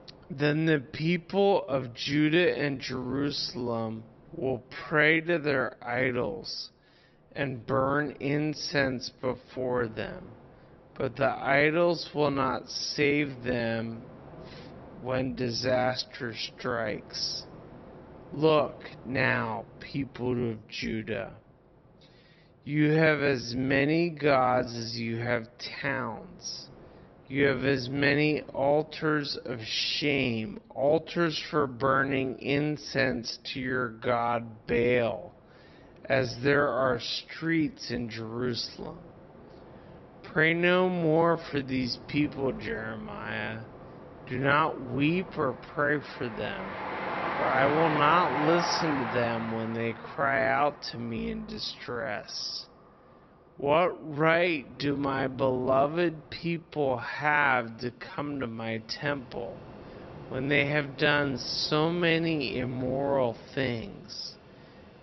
Then the people of Judah and Jerusalem will pray to their idols and burn incense before them, but the idols will not save them when disaster strikes. Look now, people of Judah, you have as many gods as you have towns. You have as many altars of shame, altars for burning incense to your god Baal, as there are streets in Jerusalem. Pray no more for these people, Jeremiah. Do not weep or pray for them, for I will not listen to them when they cry out to me in distress. What right do my beloved people have to come to my temple when they have done so many immoral things?